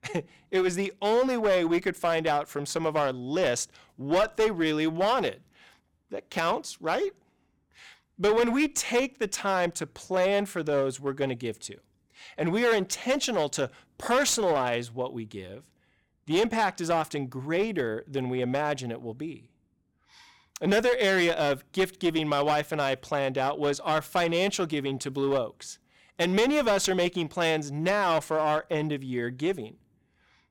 it was the only way we could find out from some of our list what they really wanted. That counts, right? But when we take the time to plan for those we're going to give to, and we are intentional to personalize what we give, the impact is often greater than we imagine it will be. Another area of gift giving my wife and I planned out was our financial giving to Blue Oaks. And many of us are making plans now for our end of year giving.